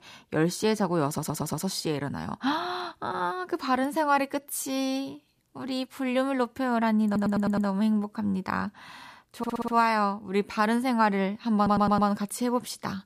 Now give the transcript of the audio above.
10시에 자고 6시에 일어나요. 아그 바른 생활이 끝이 우리 볼륨을 높여요라니 너무 행복합니다. 좋아요. 우리 바른 생활을 한번 같이 해봅시다.